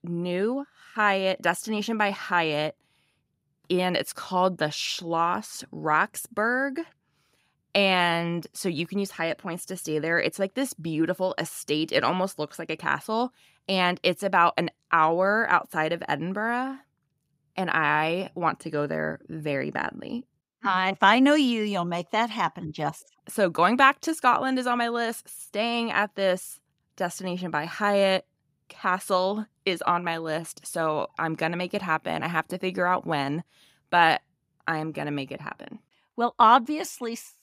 new hyatt destination by hyatt and it's called the schloss roxburg and so you can use hyatt points to stay there it's like this beautiful estate it almost looks like a castle and it's about an hour outside of edinburgh and i want to go there very badly if i know you you'll make that happen jess so going back to scotland is on my list staying at this destination by hyatt castle is on my list so i'm gonna make it happen i have to figure out when but i'm gonna make it happen well obviously